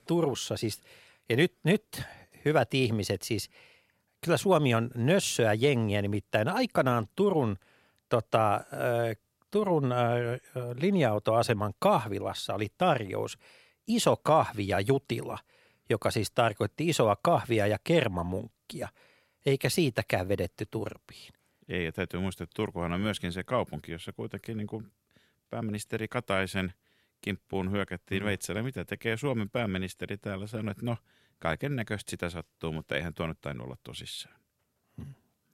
Turussa. Siis, ja nyt, nyt hyvät ihmiset, siis, kyllä Suomi on nössöä jengiä, nimittäin aikanaan Turun, tota, Turun äh, linja-autoaseman kahvilassa oli tarjous iso kahvi ja jutila, joka siis tarkoitti isoa kahvia ja kermamunkkia, eikä siitäkään vedetty turpiin. Ei, ja täytyy muistaa, että Turkuhan on myöskin se kaupunki, jossa kuitenkin niin kuin pääministeri Kataisen kimppuun hyökättiin mm. veitsellä, Mitä tekee Suomen pääministeri täällä? Sanoi, että no, kaiken näköistä sitä sattuu, mutta eihän tuo nyt tainu olla tosissaan. Mm.